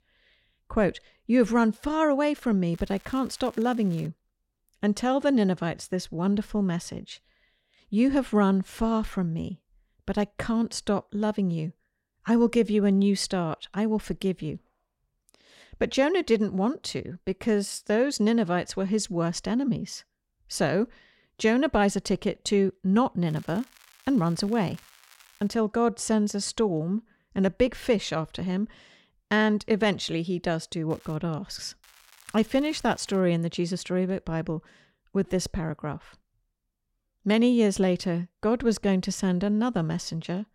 Quote, you have run far away from me, but I can't stop loving you. And tell the Ninevites this wonderful message. You have run far from me, but I can't stop loving you. I will give you a new start. I will forgive you. But Jonah didn't want to because those Ninevites were his worst enemies. So Jonah buys a ticket to not Nineveh. And runs away until God sends a storm and a big fish after him, and eventually he does do what God asks. I finish that story in the Jesus Storybook Bible with this paragraph. Many years later, God was going to send another messenger